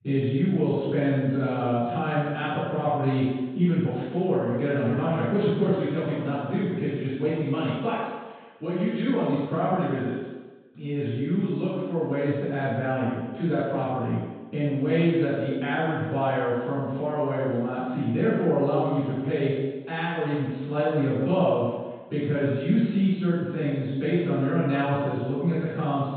is you will spend uh, time at the property even before you get it on a contract, which, of course, we tell people not to do because you're just wasting money. But what you do on these property visits, is you look for ways to add value to that property in ways that the average buyer from far away will not see, therefore allowing you to pay at or even slightly above, because you see certain things based on your analysis, looking at the comps,